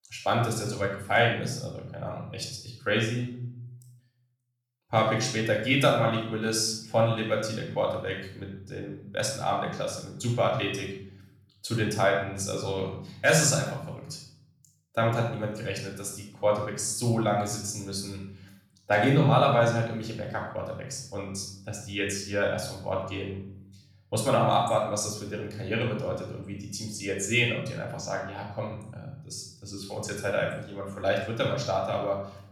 spannend, dass der so weit gefallen ist. Also, keine Ahnung, echt, echt crazy. Ein paar Picks später geht dann Malik Willis von Liberty, der Quarterback, mit dem besten Arm der Klasse, mit super Athletik zu den Titans. Also, es ist einfach verrückt. Damit hat niemand gerechnet, dass die Quarterbacks so lange sitzen müssen. Da gehen normalerweise halt irgendwelche Backup-Quarterbacks und dass die jetzt hier erst vom Bord gehen, muss man auch mal abwarten, was das für deren Karriere bedeutet und wie die Teams sie jetzt sehen. Ob die ihnen einfach sagen, ja, komm, das, das ist für uns jetzt halt einfach jemand, vielleicht wird er mal Starter, aber